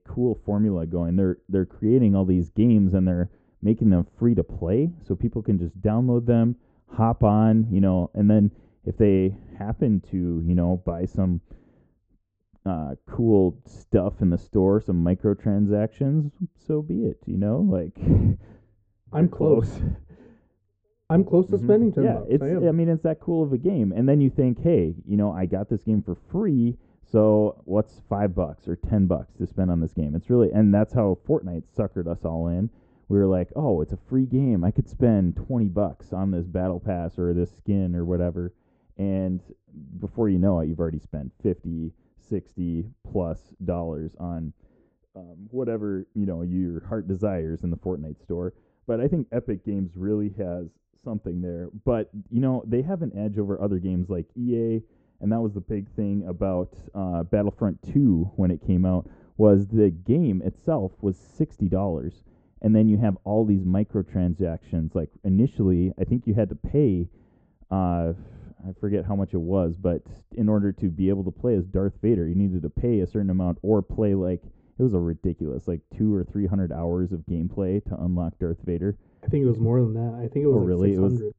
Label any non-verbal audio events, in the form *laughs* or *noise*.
cool formula going they're they're creating all these games and they're making them free to play so people can just download them Hop on, you know, and then if they happen to, you know, buy some uh, cool stuff in the store, some microtransactions, so be it, you know, like. I'm close. close. I'm close *laughs* to spending 10 mm-hmm. yeah, bucks. Yeah, it's, I, I mean, it's that cool of a game. And then you think, hey, you know, I got this game for free. So what's five bucks or 10 bucks to spend on this game? It's really, and that's how Fortnite suckered us all in we were like oh it's a free game i could spend 20 bucks on this battle pass or this skin or whatever and before you know it you've already spent 50 60 plus dollars on um, whatever you know your heart desires in the fortnite store but i think epic games really has something there but you know they have an edge over other games like ea and that was the big thing about uh, battlefront 2 when it came out was the game itself was 60 dollars and then you have all these microtransactions. Like initially, I think you had to pay—I uh, forget how much it was—but in order to be able to play as Darth Vader, you needed to pay a certain amount, or play like it was a ridiculous, like two or three hundred hours of gameplay to unlock Darth Vader. I think it was more than that. I think it was oh, like really 600. It,